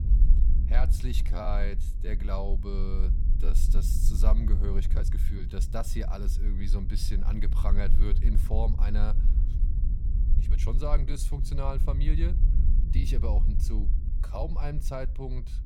Herzlichkeit, der Glaube, dass das Zusammengehörigkeitsgefühl, dass das hier alles irgendwie so ein bisschen angeprangert wird in Form einer, ich würde schon sagen, dysfunktionalen Familie, die ich aber auch zu kaum einem Zeitpunkt